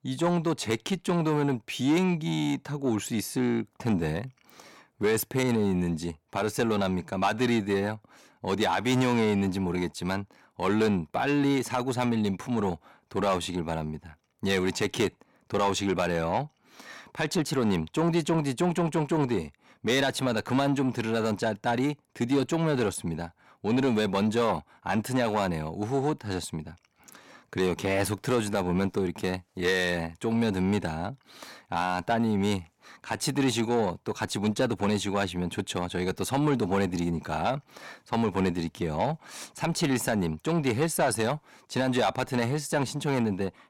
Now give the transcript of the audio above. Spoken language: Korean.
이 정도 재킷 정도면은 비행기 타고 올수 있을 텐데 왜 스페인에 있는지. 바르셀로나입니까? 마드리드에요? 어디 아비뇽에 있는지 모르겠지만 얼른 빨리 4931님 품으로 돌아오시길 바랍니다. 예 우리 재킷 돌아오시길 바래요. 8775님 쫑디 쫑디 쫑쫑쫑쫑디 매일 아침마다 그만 좀 들으라던 딸이 드디어 쪽며 들었습니다. 오늘은 왜 먼저 안 트냐고 하네요. 우후훗 하셨습니다. 그래요 계속 틀어주다 보면 또 이렇게 예 쪽며 듭니다. 아 따님이 같이 들으시고 또 같이 문자도 보내시고 하시면 좋죠. 저희가 또 선물도 보내드리니까 선물 보내드릴게요. 3714님, 쫑디 헬스 하세요? 지난주에 아파트 내 헬스장 신청했는데